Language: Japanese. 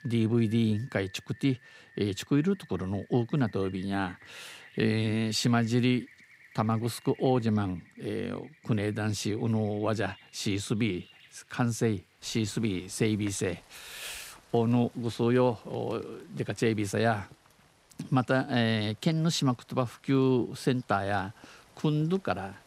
DVD 委員会、チクティ、えー、チクイルところの多くなトイビーや、島尻、玉薄く大島、国男子、うのおわじゃ、シースビー、完成、シースビー、整備せ。おのごそうよデカチエビサやまた、えー、県の島くつば普及センターやくんどから